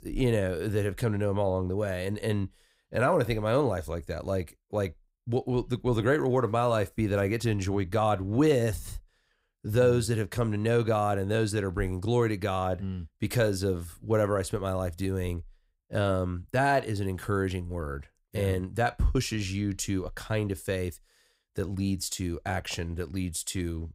you know that have come to know him along the way and and and I want to think of my own life like that like like what will, will the will the great reward of my life be that I get to enjoy God with those that have come to know God and those that are bringing glory to God mm. because of whatever I spent my life doing um, that is an encouraging word yeah. and that pushes you to a kind of faith that leads to action that leads to